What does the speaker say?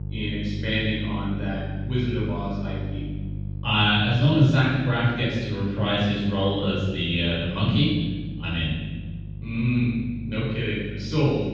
in expanding on that Wizard of Oz IP. Uh, as long as Zach Braff gets to reprise his role as the uh, the monkey, I'm in. Mm, no kidding, sold.